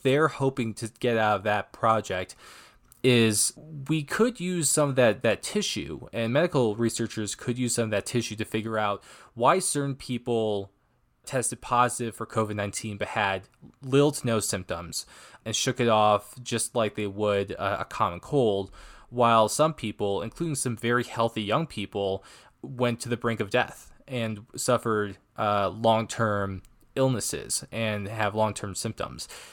they're hoping to get out of that project. Is we could use some of that, that tissue and medical researchers could use some of that tissue to figure out why certain people tested positive for COVID 19 but had little to no symptoms and shook it off just like they would a common cold, while some people, including some very healthy young people, went to the brink of death and suffered uh, long term illnesses and have long term symptoms.